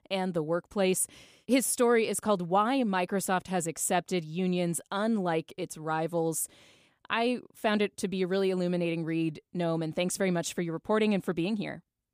and the workplace. His story is called Why Microsoft Has Accepted Unions Unlike Its Rivals i found it to be a really illuminating read Noam, and thanks very much for your reporting and for being here